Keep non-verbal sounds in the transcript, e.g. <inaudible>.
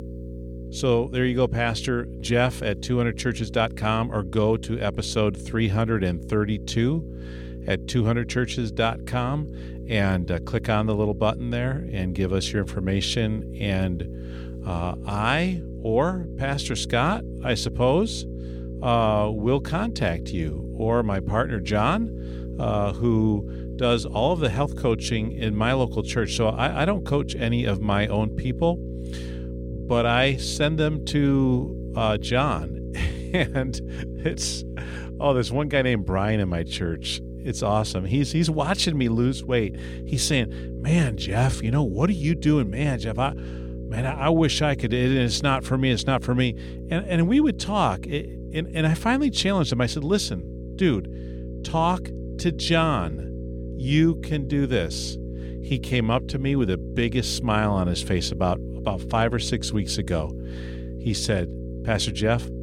So, there you go, Pastor Jeff at 200Churches.com, or go to episode 332 at 200Churches.com and uh, click on the little button there and give us your information. And uh, I, or Pastor Scott, I suppose uh will contact you or my partner john uh who does all of the health coaching in my local church so i i don't coach any of my own people but i send them to uh john <laughs> and it's oh there's one guy named brian in my church it's awesome he's he's watching me lose weight he's saying man jeff you know what are you doing man jeff i Man, I wish I could. and it, It's not for me. It's not for me. And and we would talk. And, and I finally challenged him. I said, "Listen, dude, talk to John. You can do this." He came up to me with the biggest smile on his face. About about five or six weeks ago, he said, "Pastor Jeff,